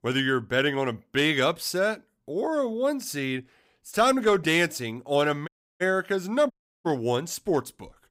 whether you're betting on a big upset or a one seed it's time to go dancing on america's number one sports book